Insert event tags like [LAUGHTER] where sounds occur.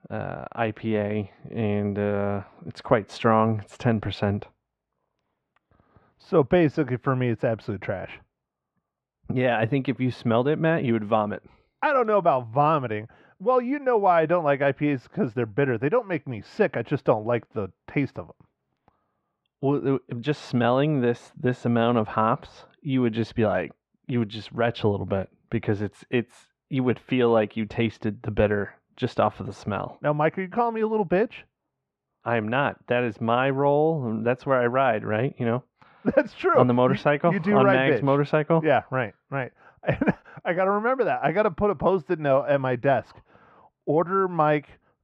IPA, and uh, it's quite strong. It's ten percent. So basically, for me, it's absolute trash. Yeah, I think if you smelled it, Matt, you would vomit. I don't know about vomiting. Well, you know why I don't like IPAs because they're bitter. They don't make me sick. I just don't like the taste of them. Well, just smelling this this amount of hops, you would just be like, you would just retch a little bit because it's it's. You would feel like you tasted the bitter just off of the smell. Now, Mike, are you calling me a little bitch? I am not. That is my role. That's where I ride, right? You know, that's true. On the motorcycle. You, you do ride right, the motorcycle. Yeah, right, right. [LAUGHS] I got to remember that. I got to put a post it note at my desk. Order Mike